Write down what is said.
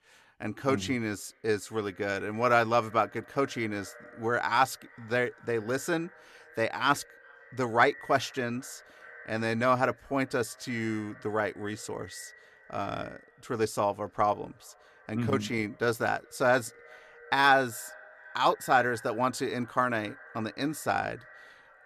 and coaching mm-hmm. is, is really good and what i love about good coaching is we're ask they they listen they ask the right questions and they know how to point us to the right resource uh to really solve our problems and mm-hmm. coaching does that so as as outsiders that want to incarnate on the inside